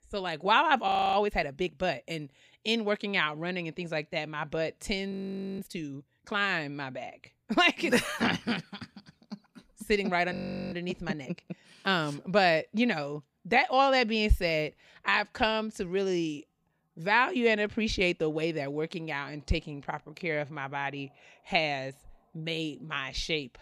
So, like, while I've always had a big butt and in working out, running and things like that, my butt tends to climb my back, like sitting right underneath my neck. Um, but, you know, that all that being said, I've come to really value and appreciate the way that working out and taking proper care of my body has made my shape